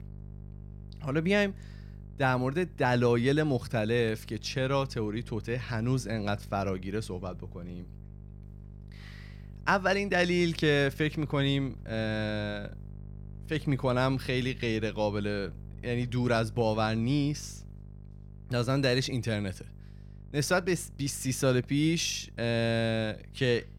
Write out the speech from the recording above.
حالا بیایم در مورد دلایل مختلف که چرا تئوری توته هنوز انقدر فراگیره صحبت بکنیم اولین دلیل که فکر میکنیم فکر میکنم خیلی غیرقابل یعنی دور از باور نیست نازم درش اینترنته نسبت به 20 سال پیش که